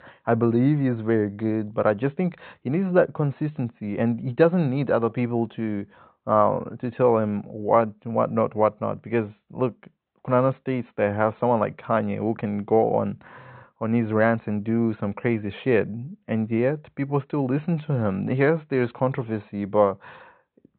I believe he's very good, but I just think he needs that consistency and he doesn't need other people to uh, to tell him what, what not, what not, because look, Kunana states they have someone like Kanye who can go on, on his rants and do some crazy shit, and yet people still listen to him. Yes, there is controversy, but